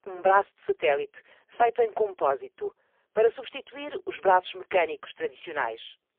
um braço de satélite, feito em compósito, para substituir os braços mecânicos tradicionais.